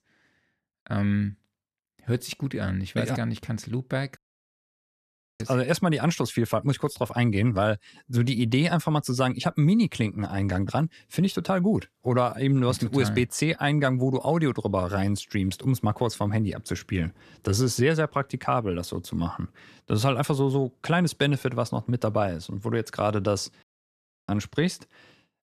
Um, hört sich gut an. Ich weiß ja. gar nicht, kann es Loopback also, erstmal die Anschlussvielfalt, muss ich kurz drauf eingehen, weil so die Idee einfach mal zu sagen, ich habe einen Mini-Klinkeneingang dran, finde ich total gut. Oder eben, du ich hast total. einen USB-C-Eingang, wo du Audio drüber reinstreamst, um es mal kurz vom Handy abzuspielen. Das ist sehr, sehr praktikabel, das so zu machen. Das ist halt einfach so so kleines Benefit, was noch mit dabei ist. Und wo du jetzt gerade das ansprichst,